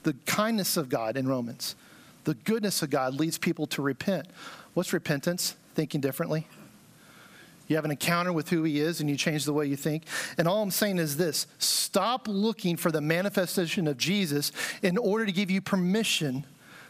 the kindness of God in Romans. The goodness of God leads people to repent. What's repentance? Thinking differently. You have an encounter with who He is and you change the way you think. And all I'm saying is this stop looking for the manifestation of Jesus in order to give you permission